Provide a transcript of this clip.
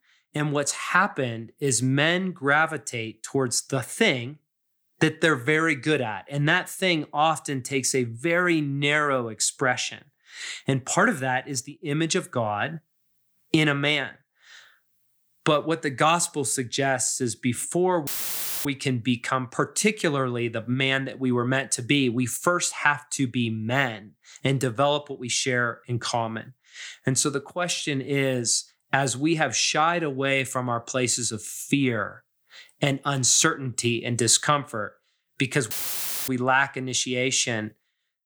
And what's happened is men gravitate towards the thing that they're very good at. And that thing often takes a very narrow expression. And part of that is the image of God in a man. But what the gospel suggests is before we can become particularly the man that we were meant to be, we first have to be men. And develop what we share in common. And so the question is as we have shied away from our places of fear and uncertainty and discomfort because we lack initiation,